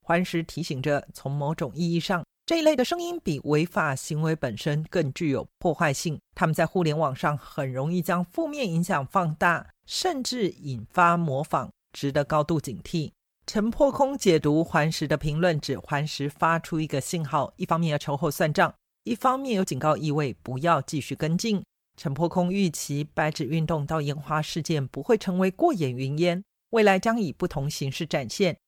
环实提醒着：从某种意义上，这一类的声音比违法行为本身更具有破坏性。他们在互联网上很容易将负面影响放大，甚至引发模仿，值得高度警惕。陈破空解读环实的评论，指环实发出一个信号：一方面要仇后算账，一方面有警告意味，不要继续跟进。陈破空预期，白纸运动到烟花事件不会成为过眼云烟，未来将以不同形式展现